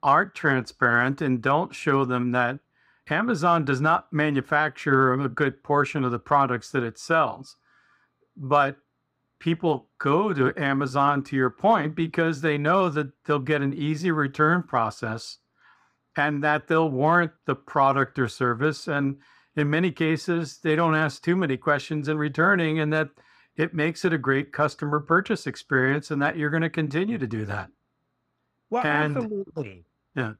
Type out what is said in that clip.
aren't transparent and don't show them that Amazon does not manufacture a good portion of the products that it sells, but people go to Amazon to your point because they know that they'll get an easy return process. And that they'll warrant the product or service. And in many cases, they don't ask too many questions in returning and that it makes it a great customer purchase experience and that you're going to continue to do that. Well, and, absolutely.